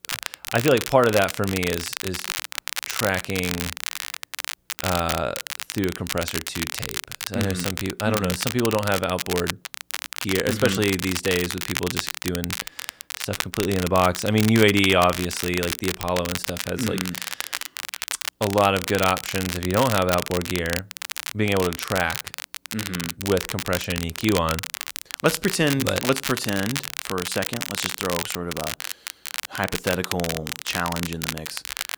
I feel like part of that for me is, is tracking, uh, through a compressor to tape. So mm-hmm. I know some people, I mm-hmm. don't know. Some people don't have outboard gear, especially mm-hmm. these days with people just doing stuff completely in the box. I mean, UAD, obviously like the Apollo and stuff has mm-hmm. like a lot of good options. If you don't have outboard gear, being able to track mm-hmm. with compression and EQ on. Let's pretend, but- let's pretend for a second. Let's just throw sort of a hypothetical challenge in the mix.